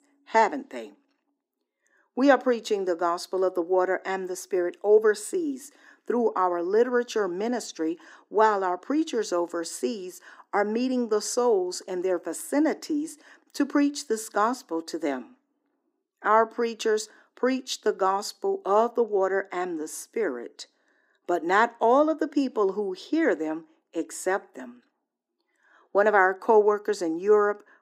haven't they? We are preaching the gospel of the water and the Spirit overseas through our literature ministry, while our preachers overseas are meeting the souls in their vicinities to preach this gospel to them. Our preachers preach the gospel of the water and the Spirit but not all of the people who hear them accept them one of our coworkers in europe